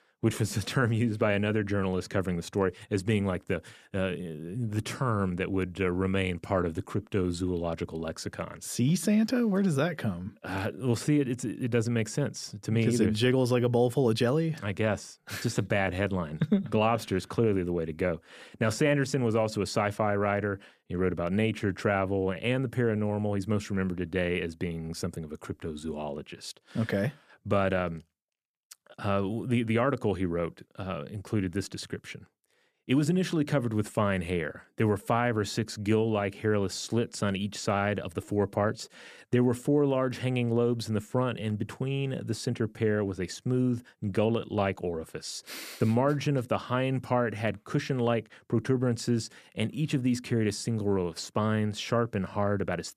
which was the term used by another journalist covering the story as being like the uh, the term that would uh, remain part of the cryptozoological lexicon see santa where does that come uh, well see it it's, it doesn't make sense to me it jiggles like a bowl full of jelly i guess It's just a bad headline Globster is clearly the way to go now sanderson was also a sci-fi writer he wrote about nature travel and the paranormal he's most remembered today as being something of a cryptozoologist okay but um uh, the the article he wrote uh, included this description. It was initially covered with fine hair. There were five or six gill-like hairless slits on each side of the four parts. There were four large hanging lobes in the front, and between the center pair was a smooth gullet-like orifice. The margin of the hind part had cushion-like protuberances, and each of these carried a single row of spines, sharp and hard, about as